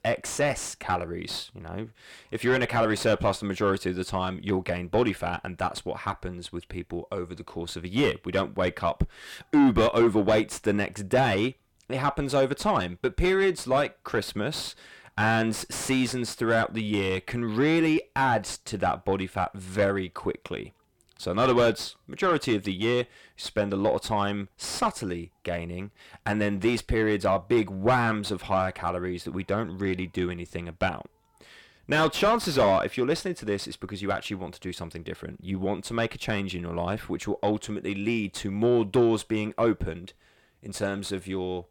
excess calories, you know. If you're in a calorie surplus the majority of the time, you'll gain body fat and that's what happens with people over the course of a year. We don't wake up uber overweight the next day. Happens over time, but periods like Christmas and seasons throughout the year can really add to that body fat very quickly. So, in other words, majority of the year you spend a lot of time subtly gaining, and then these periods are big whams of higher calories that we don't really do anything about. Now, chances are if you're listening to this, it's because you actually want to do something different, you want to make a change in your life, which will ultimately lead to more doors being opened in terms of your